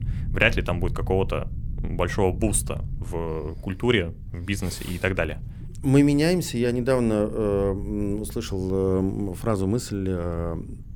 вряд ли там будет какого-то большого буста в культуре в бизнесе и так далее мы меняемся я недавно э, услышал э, фразу мысль э,